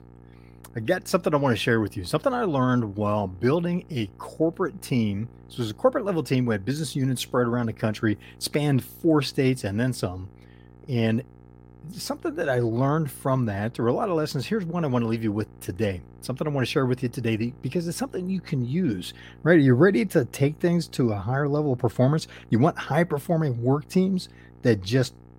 i got something i want to share with you something i learned while building a corporate team so it was a corporate level team we had business units spread around the country spanned four states and then some and Something that I learned from that, there were a lot of lessons. Here's one I want to leave you with today. Something I want to share with you today that, because it's something you can use, right? Are you ready to take things to a higher level of performance? You want high performing work teams that just